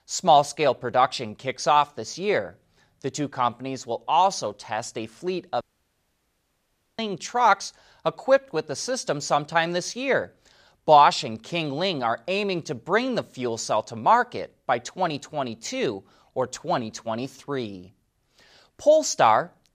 Small scale production kicks off this year. The two companies will also test a fleet of Ling trucks equipped with the system sometime this year. Bosch and King Ling are aiming to bring the fuel cell to market by 2022 or 2023. Polestar,